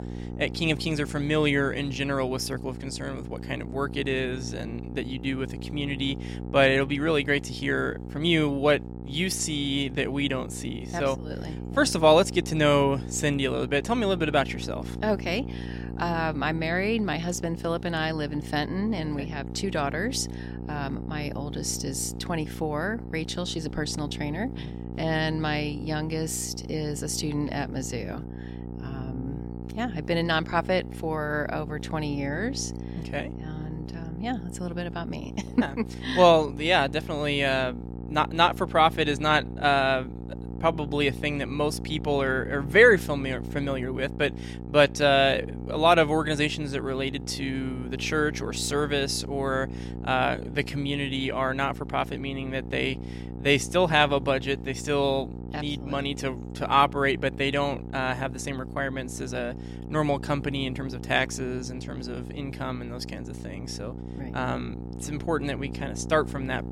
at King of Kings are familiar in general with Circle of Concern with what kind of work it is and that you do with the community but it'll be really great to hear from you, what you see that we don't see. So, yeah. first of all, let's get to know Cindy a little bit. Tell me a little bit about yourself. Okay, um, I'm married. My husband Philip and I live in Fenton, and okay. we have two daughters. Um, my oldest is 24. Rachel. She's a personal trainer, mm-hmm. and my youngest is a student at Mizzou. Um, yeah, I've been a nonprofit for over twenty years. Okay, and um, yeah, that's a little bit about me. yeah. Well, yeah, definitely. Not uh, not for profit is not. Uh- probably a thing that most people are, are very familiar familiar with but but uh, a lot of organizations that related to the church or service or uh, the community are not-for-profit meaning that they they still have a budget they still Absolutely. need money to, to operate but they don't uh, have the same requirements as a normal company in terms of taxes in terms of income and those kinds of things so right. um, it's important that we kind of start from that